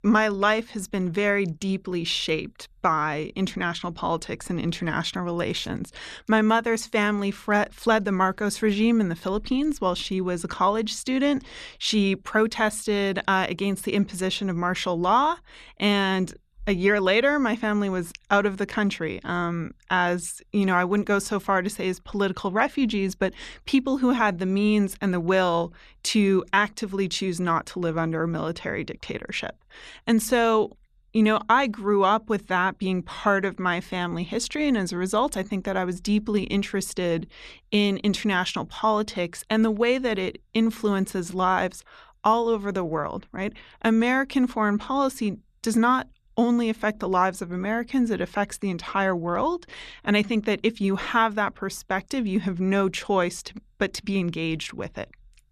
my life has been very deeply shaped by international politics and international relations my mother's family fre- fled the marcos regime in the philippines while she was a college student she protested uh, against the imposition of martial law and a year later, my family was out of the country um, as, you know, I wouldn't go so far to say as political refugees, but people who had the means and the will to actively choose not to live under a military dictatorship. And so, you know, I grew up with that being part of my family history. And as a result, I think that I was deeply interested in international politics and the way that it influences lives all over the world, right? American foreign policy does not. Only affect the lives of Americans, it affects the entire world. And I think that if you have that perspective, you have no choice but to be engaged with it.